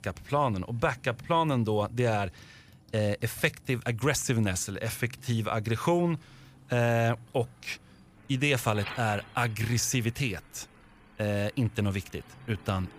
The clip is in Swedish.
Och backup-planen då, det är Eh, effektiv aggressiveness, eller effektiv aggression eh, och i det fallet är aggressivitet eh, inte något viktigt utan